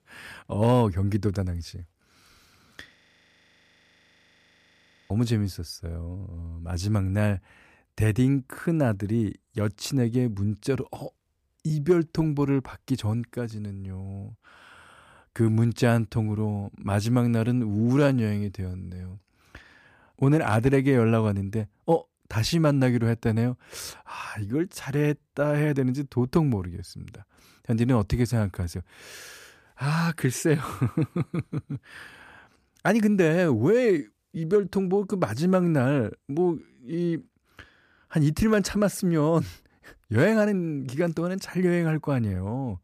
어, 경기도 단항시. 너무 재밌었어요. 마지막 날, 대딩 큰 아들이 여친에게 문자로, 어, 이별 통보를 받기 전까지는요. 그 문자 한 통으로 마지막 날은 우울한 여행이 되었네요. 오늘 아들에게 연락 왔는데 어 다시 만나기로 했다네요. 아 이걸 잘했다 해야 되는지 도통 모르겠습니다. 현진은 어떻게 생각하세요? 아 글쎄요. 아니 근데 왜 이별 통보 그 마지막 날뭐이한 이틀만 참았으면 여행하는 기간 동안에 잘 여행할 거 아니에요.